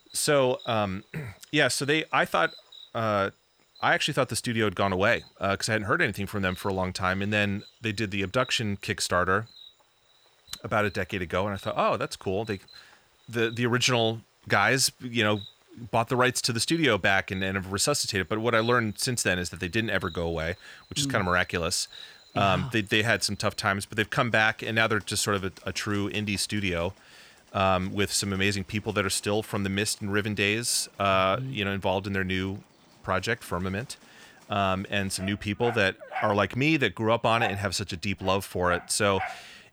so um yeah so they i thought uh i actually thought the studio had gone away because uh, i hadn't heard anything from them for a long time and then they did the abduction kickstarter about a decade ago and i thought oh that's cool they the the original guys you know bought the rights to the studio back and, and have resuscitated but what i learned since then is that they didn't ever go away which is mm. kind of miraculous um, wow. they, they had some tough times but they've come back and now they're just sort of a, a true indie studio um, with some amazing people that are still from the mist and riven days uh, mm-hmm. you know involved in their new project firmament um, and some new people that are like me that grew up on it and have such a deep love for it so